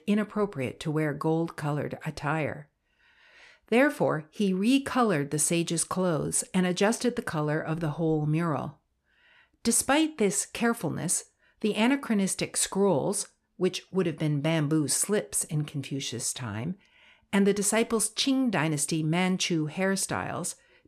inappropriate to wear gold-colored attire. Therefore, he recolored the sage's clothes and adjusted the color of the whole mural. Despite this carefulness, the anachronistic scrolls, which would have been bamboo slips in Confucius' time, and the disciples' Qing dynasty Manchu hairstyles